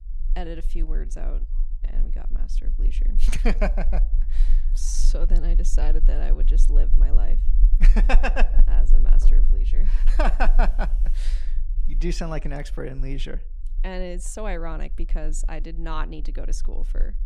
edited a few words out and we got Master of Leisure. So then I decided that I would just live my life as a master of leisure. you do sound like an expert in leisure. And it's so ironic because I did not need to go to school for